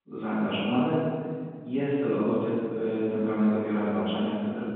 zaangażowanych jest logotyp Centralnego Biura Zwalczania